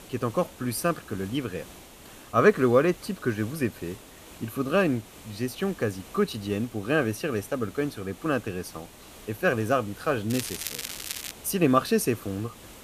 qui est encore plus simple que le livret A. Avec le wallet type que je vous ai fait, il faudra une gestion quasi quotidienne pour réinvestir les stablecoins sur les pools intéressants et faire les arbitrages nécessaires. Si les marchés s'effondrent,